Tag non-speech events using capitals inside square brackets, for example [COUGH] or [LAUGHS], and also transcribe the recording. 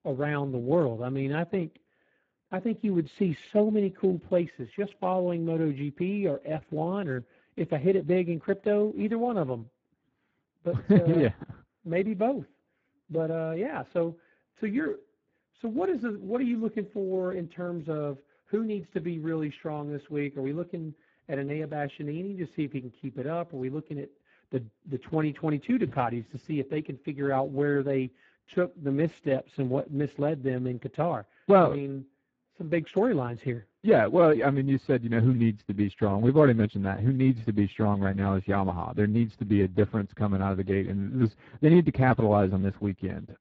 around the world. I mean, I think, I think you would see so many cool places just following MotoGP or F one or if I hit it big in crypto, either one of them. But uh, [LAUGHS] yeah, maybe both. But uh, yeah, so so you're so what is the, what are you looking for in terms of who needs to be really strong this week? Are we looking at an Bashanini to see if he can keep it up? Are we looking at the the 2022 Ducatis to see if they can figure out where they took the missteps and what misled them in Qatar? Well, I mean. Some big storylines here. Yeah, well, I mean, you said you know who needs to be strong. We've already mentioned that who needs to be strong right now is Yamaha. There needs to be a difference coming out of the gate, and this, they need to capitalize on this weekend.